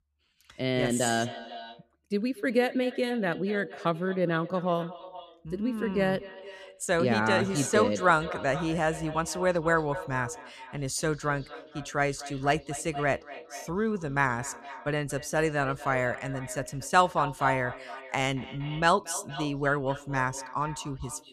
and yes. uh did we forget macon that we are covered in alcohol did mm. we forget so yeah, he does, he's he so drunk that he has he wants to wear the werewolf mask and is so drunk he tries to light the cigarette through the mask but ends up setting that on fire and then sets himself on fire and melts the werewolf mask onto his